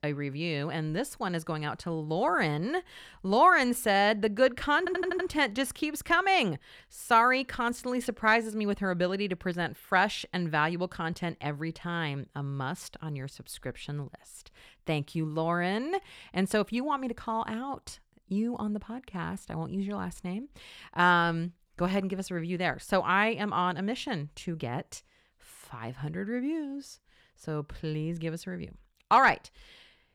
a review, and this one is going out to Lauren. Lauren said, the good content just keeps coming. Sorry, constantly surprises me with her ability to present fresh and valuable content every time a must on your subscription list. Thank you, Lauren. And so if you want me to call out you on the podcast, I won't use your last name. Um, go ahead and give us a review there so i am on a mission to get 500 reviews so please give us a review all right